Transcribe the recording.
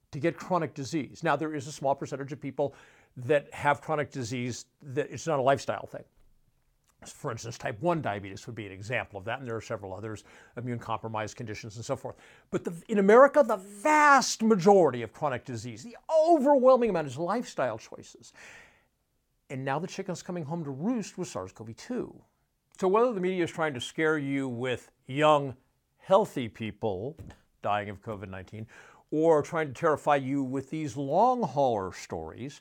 to get chronic disease. Now, there is a small percentage of people that have chronic disease that it's not a lifestyle thing. For instance, type 1 diabetes would be an example of that, and there are several others, immune compromised conditions and so forth. But the, in America, the vast majority of chronic disease, the overwhelming amount, is lifestyle choices. And now the chicken's coming home to roost with SARS CoV 2. So, whether the media is trying to scare you with young, Healthy people dying of COVID 19, or trying to terrify you with these long hauler stories,